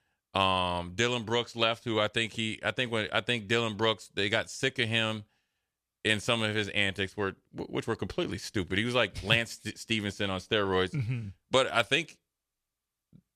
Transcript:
um, Dylan Brooks left. Who I think he, I think when I think Dylan Brooks, they got sick of him in some of his antics, were which were completely stupid. He was like Lance Stevenson on steroids. Mm-hmm. But I think